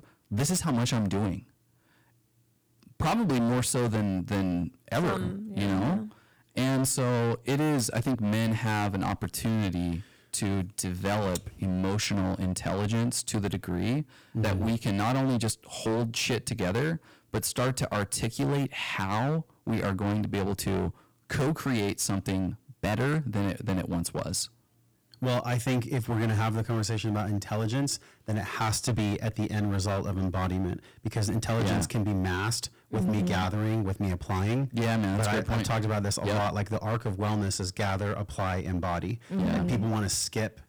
this is how much I'm doing. Probably more so than than Fun, ever. Yeah, you know? Yeah. And so it is I think men have an opportunity to develop emotional intelligence to the degree mm. that we can not only just hold shit together, but start to articulate how we are going to be able to co-create something better than it, than it once was. Well, I think if we're gonna have the conversation about intelligence, then it has to be at the end result of embodiment because intelligence yeah. can be masked. With mm-hmm. me gathering, with me applying. Yeah, man. But that's I, a great point. I've talked about this a yep. lot. Like the arc of wellness is gather, apply, embody. Mm-hmm. And people wanna skip